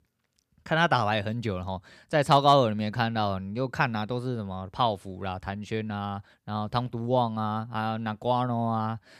看他打牌很久了哈，在超高额里面看到，你就看啊，都是什么泡芙啦、谭轩啊，然后汤独旺啊，还有那瓜 o 啊